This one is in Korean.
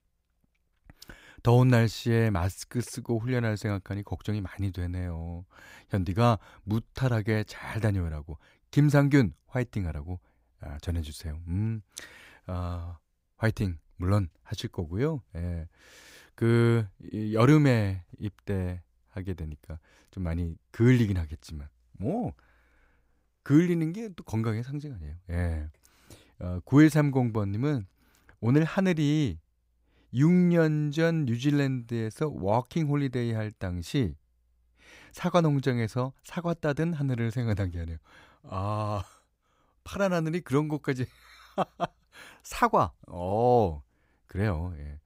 더운 날씨에 마스크 쓰고 훈련할 생각하니 걱정이 많이 되네요. 현디가 무탈하게 잘 다녀오라고. 김상균, 화이팅 하라고 전해주세요. 음, 아 어, 화이팅, 물론 하실 거고요. 예. 네. 그, 여름에 입대, 하게 되니까 좀 많이 그을리긴 하겠지만 뭐그을리는게또 건강의 상징 아니에요. 예. 어 9130번 님은 오늘 하늘이 6년 전 뉴질랜드에서 워킹 홀리데이 할 당시 사과농장에서 사과 농장에서 사과 따던 하늘을 생각하게 하네요. 아 파란 하늘이 그런 곳까지 사과. 어 그래요. 예.